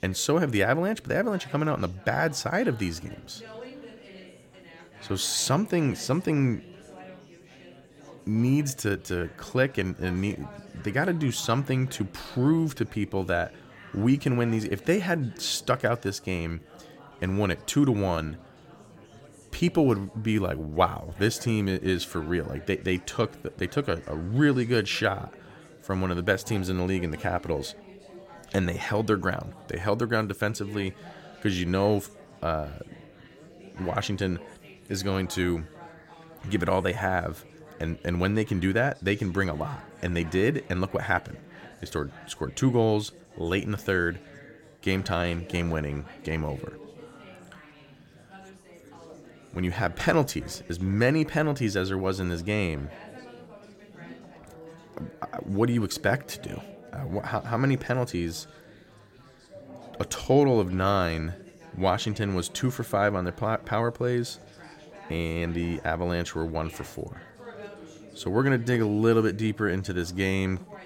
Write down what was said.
And so have the Avalanche, but the Avalanche are coming out on the bad side of these games. So something, something needs to to click, and, and need, they got to do something to prove to people that we can win these. If they had stuck out this game and won it two to one, people would be like, "Wow, this team is for real!" Like they they took the, they took a, a really good shot from one of the best teams in the league, in the Capitals and they held their ground they held their ground defensively because you know uh, washington is going to give it all they have and, and when they can do that they can bring a lot and they did and look what happened they stored, scored two goals late in the third game time game winning game over when you have penalties as many penalties as there was in this game what do you expect to do how many penalties? A total of nine. Washington was two for five on their power plays, and the Avalanche were one for four. So we're going to dig a little bit deeper into this game.